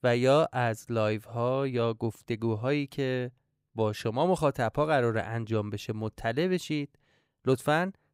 و یا از لایف ها یا گفتگوهایی که با شما مخاطبها قرار انجام بشه مطلع بشید لطفا